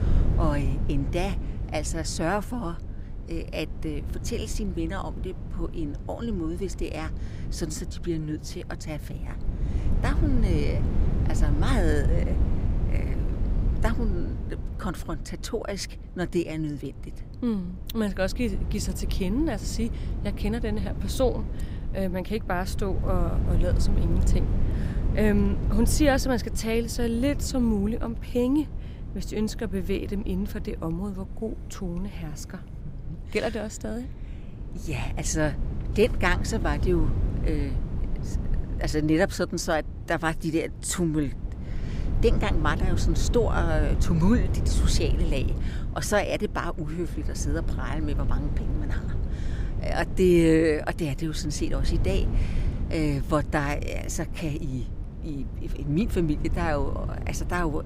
og øh, endda, altså, sørge for øh, at øh, fortælle sine venner om det på en ordentlig måde, hvis det er, sådan så de bliver nødt til at tage affære. Der hun, øh, altså, meget. Øh, Øh, der er hun konfrontatorisk, når det er nødvendigt. Mm. Man skal også give, give sig til kenden, altså sige, jeg kender denne her person. Øh, man kan ikke bare stå og, og lade som ingenting. Øh, hun siger også, at man skal tale så lidt som muligt om penge, hvis du ønsker at bevæge dem inden for det område, hvor god tone hersker. Mm-hmm. Gælder det også stadig? Ja, altså dengang så var det jo øh, altså netop sådan så, at der var de der tumult Dengang var der jo sådan stor tumult i de sociale lag, og så er det bare uhøfligt at sidde og præge med, hvor mange penge man har. Og det, og det er det jo sådan set også i dag, hvor der altså ja, kan i, i, i min familie, der er, jo, altså der er jo